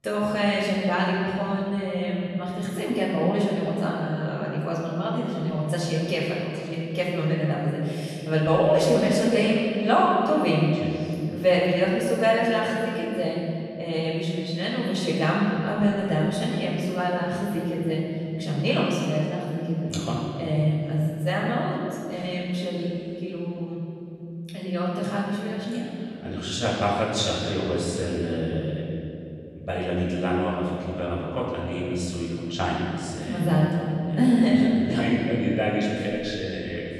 שאני באה לבחון מערכת יחסים. כן, ברור לי שאני רוצה, ואני כל הזמן אמרתי את זה, שאני רוצה שיהיה כיף, אני רוצה שיהיה לי כיף עם הבן אדם וזה. אבל ברור לי שגם יש רגעים לא טובים. כן. ו- ולהיות מסוגלת להחזיק את זה אה, בשביל שנינו, ושגם הבן אדם השני יהיה מסוגל להחזיק את זה כשאני לא מסוגלת להחזיק את זה. נכון. אה, אז זה המהות אה, של, כאילו, להיות אחד בשביל השנייה. אני חושב שהפחד שהכי הורס, אה, בא לי להגיד לנו הרווקים והרווקות, אני נשוי חודשיים, אז... מזל טוב. אני עדיין יש לי חלק ש...